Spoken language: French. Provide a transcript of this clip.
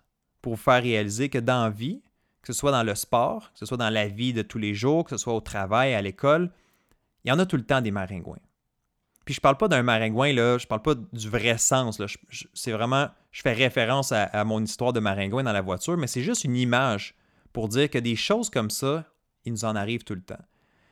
pour vous faire réaliser que dans la vie, que ce soit dans le sport, que ce soit dans la vie de tous les jours, que ce soit au travail, à l'école, il y en a tout le temps des maringouins. Puis je ne parle pas d'un maringouin, là, je ne parle pas du vrai sens. Là, je, je, c'est vraiment... Je fais référence à, à mon histoire de maringouin dans la voiture, mais c'est juste une image pour dire que des choses comme ça, il nous en arrive tout le temps.